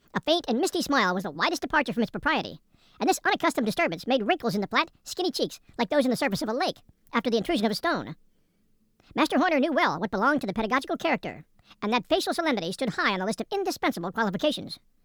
A faint and misty smile was the widest departure from its propriety, and this unaccustomed disturbance made wrinkles in the flat, skinny cheeks like those in the surface of a lake after the intrusion of a stone. Master Horner knew well what belonged to the pedagogical character, and that facial solemnity stood high on the list of indispensable qualifications.